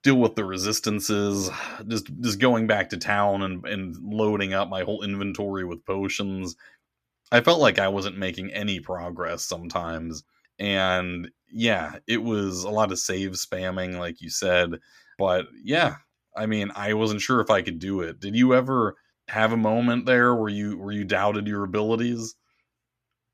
Deal with the resistances, just just going back to town and and loading up my whole inventory with potions. I felt like I wasn't making any progress sometimes, and yeah, it was a lot of save spamming, like you said. But yeah, I mean, I wasn't sure if I could do it. Did you ever have a moment there where you where you doubted your abilities?